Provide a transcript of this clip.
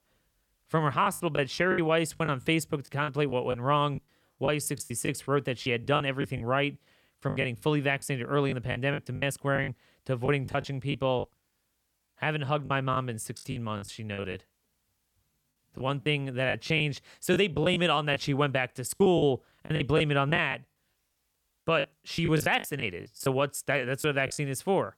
From her hospital bed, Sherry Weiss went on Facebook to contemplate what went wrong. Weiss, 66, wrote that she had done everything right from getting fully vaccinated early in the pandemic to mask wearing to avoiding touching people. Haven't hugged my mom in 16 months, she noted one thing that had changed so they blame it on that she went back to school and they blame it on that but she was vaccinated so what's that that's what a vaccine is for